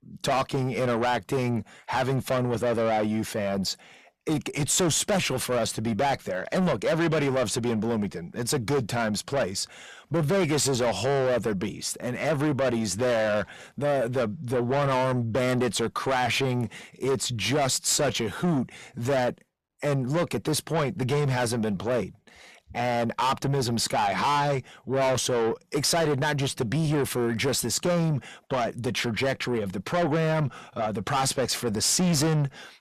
talking, interacting, having fun with other IU fans. It, it's so special for us to be back there. And look, everybody loves to be in Bloomington; it's a good times place. But Vegas is a whole other beast, and everybody's there. the The, the one arm bandits are crashing. It's just such a hoot that. And look, at this point, the game hasn't been played, and optimism sky high. We're also excited not just to be here for just this game, but the trajectory of the program, uh, the prospects for the season.